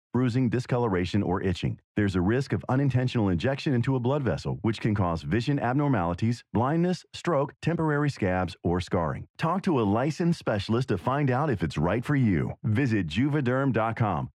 bruising, discoloration or itching. There's a risk of unintentional injection into a blood vessel, which can cause vision abnormalities, blindness, stroke, temporary scabs or scarring. Talk to a licensed specialist to find out if it's right for you. Visit juvederm.com.